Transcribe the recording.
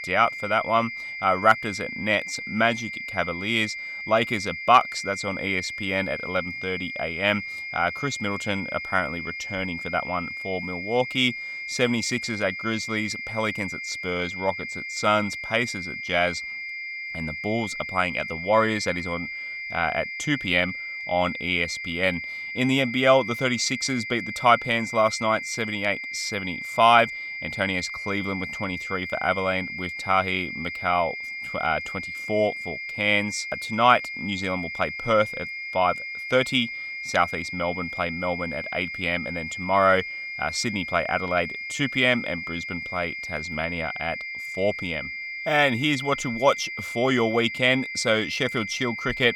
doubt for that one. Uh, Raptors at Nets, Magic at Cavaliers, Lakers at Bucks, that's on ESPN at 11.30 a.m. Uh, Chris Middleton apparently returning for that one for Milwaukee. 76ers at Grizzlies, Pelicans at Spurs, Rockets at Suns, Pacers at Jazz, and the Bulls are playing at the Warriors. That is on uh, at 2 p.m., on ESPN. In the NBL, the 36ers beat the Taipans last night 78 75. Antonio's Cleveland with 23 for Avalon, with Tahi, Macau uh, 24 for Cairns. Uh, tonight, New Zealand will play Perth at 5.30, Southeast Melbourne play Melbourne at 8 pm. And then tomorrow, uh, Sydney play Adelaide at 2 pm. And Brisbane play Tasmania at 4 pm and here's what to watch for your weekend so sheffield shield cricket